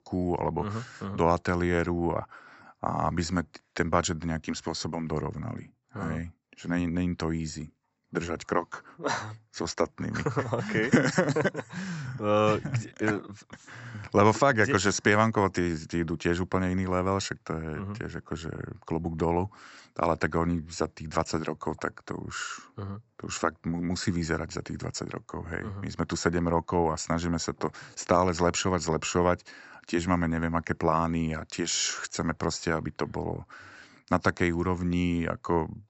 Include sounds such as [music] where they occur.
alebo uh-huh. Uh-huh. do ateliéru a, a aby sme ten budget nejakým spôsobom dorovnali. Uh-huh. Hej? Že není to easy držať krok s ostatnými. Okay. [laughs] [laughs] Kde... Lebo fakt, Kde... akože spievankovo, tí idú tiež úplne iný level, však to je uh-huh. tiež akože klobúk dolu, ale tak oni za tých 20 rokov, tak to už uh-huh. to už fakt mu, musí vyzerať za tých 20 rokov, hej. Uh-huh. My sme tu 7 rokov a snažíme sa to stále zlepšovať, zlepšovať. Tiež máme, neviem, aké plány a tiež chceme proste, aby to bolo na takej úrovni, ako